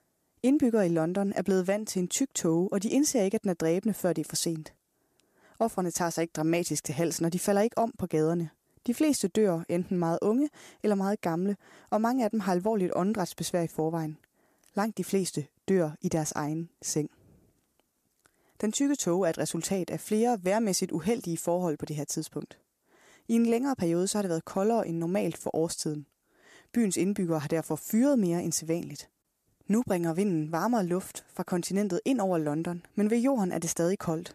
Indbyggere i London er blevet vant til en tyk tåge, og de indser ikke, at den er dræbende, før det er for sent. Offrene tager sig ikke dramatisk til halsen, og de falder ikke om på gaderne. De fleste dør enten meget unge eller meget gamle, og mange af dem har alvorligt åndedrætsbesvær i forvejen. Langt de fleste dør i deres egen seng. Den tykke tog er et resultat af flere værmæssigt uheldige forhold på det her tidspunkt. I en længere periode så har det været koldere end normalt for årstiden. Byens indbyggere har derfor fyret mere end sædvanligt. Nu bringer vinden varmere luft fra kontinentet ind over London, men ved jorden er det stadig koldt.